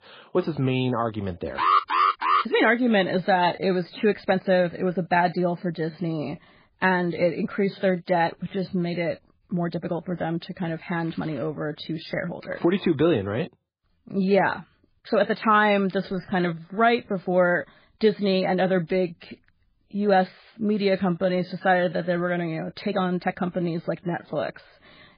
What's his main argument there? His main argument is that it was too expensive, it was a bad deal for Disney. And it increased their debt, which has made it more difficult for them to kind of hand money over to shareholders. 42 billion, right? Yeah. So at the time, this was kind of right before Disney and other big US media companies decided that they were going to you know, take on tech companies like Netflix